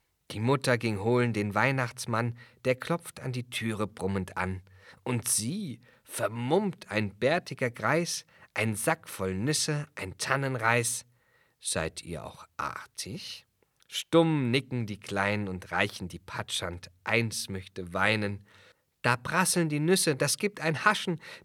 Die Mutter ging holen den Weihnachtsmann, der klopft an die Türe brummend an. Und sie, vermummt ein bärtiger Greis, ein Sack voll Nüsse, ein Tannenreis. »Seid ihr auch artig?« Stumm nicken die Kleinen und reichen die Patschand. Eins möchte weinen. Da prasseln die Nüsse, das gibt ein Haschen.